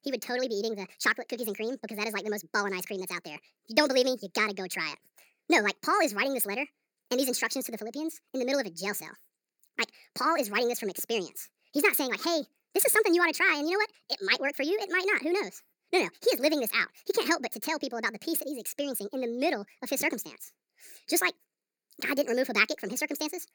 he would totally be eating the chocolate cookies and cream because that is like the most ball and ice cream that's out there. If you don't believe me, you got to go try it. No, like Paul is writing this letter and these instructions to the Philippians in the middle of a jail cell. Like Paul is writing this from experience. He's not saying like, "Hey, this is something you ought to try." And you know what? It might work for you, it might not. Who knows? No, no, he is living this out. He can't help but to tell people about the peace that he's experiencing in the middle of his circumstance. Just like God didn't remove Habakkuk from his circumstances,